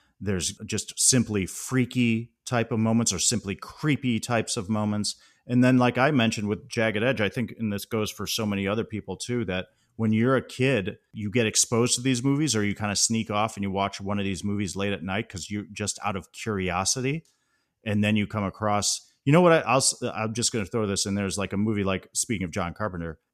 There's just simply freaky type of moments or simply creepy types of moments. And then, like I mentioned with Jagged Edge, I think, and this goes for so many other people too, that when you're a kid, you get exposed to these movies or you kind of sneak off and you watch one of these movies late at night because you're just out of curiosity. And then you come across. You know what I I'll, I'm just going to throw this in there's like a movie like Speaking of John Carpenter,